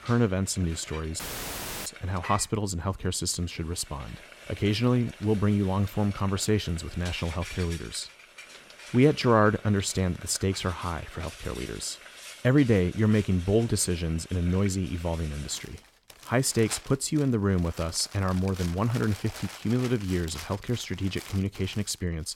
events and news stories and how hospitals and healthcare systems should respond. Occasionally, we'll bring you long form conversations with national healthcare leaders. We at Girard understand that the stakes are high for healthcare leaders. Every day, you're making bold decisions in a noisy, evolving industry. High Stakes puts you in the room with us and our more than 150 cumulative years of healthcare strategic communication experience